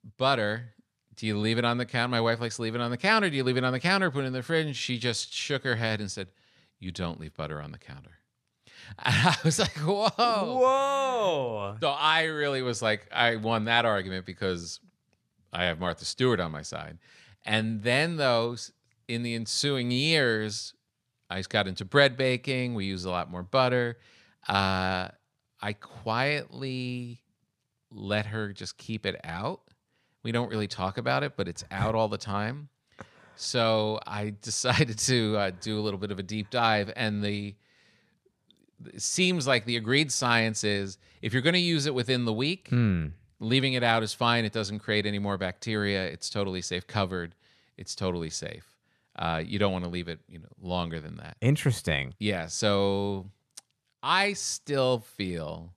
butter do you leave it on the counter my wife likes to leave it on the counter do you leave it on the counter put it in the fridge she just shook her head and said you don't leave butter on the counter and i was like whoa whoa so i really was like i won that argument because i have martha stewart on my side and then those in the ensuing years i just got into bread baking we use a lot more butter uh, i quietly let her just keep it out we don't really talk about it, but it's out all the time. So I decided to uh, do a little bit of a deep dive, and the it seems like the agreed science is if you're going to use it within the week, hmm. leaving it out is fine. It doesn't create any more bacteria. It's totally safe. Covered. It's totally safe. Uh, you don't want to leave it you know, longer than that. Interesting. Yeah. So I still feel